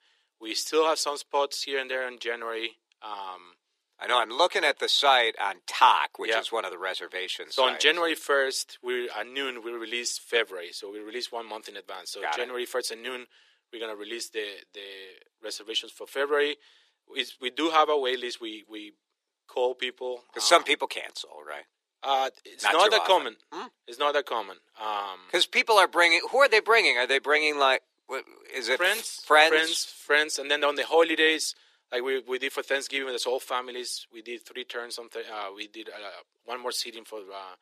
We still have some spots here and there in January. Um, I know. I'm looking at the site on Talk, which yeah. is one of the reservations. So sites. on January first, we at noon we release February. So we release one month in advance. So Got January first at noon, we're gonna release the the reservations for February. We, we do have a wait list. We we call people. Because um, some people cancel, right? Uh, it's, not not hmm? it's not that common. It's um, not that common. Because people are bringing. Who are they bringing? Are they bringing like is it friends, f- friends? friends, friends, and then on the holidays? Like we, we did for Thanksgiving with all families. We did three turns on th- uh We did uh, one more seating for uh,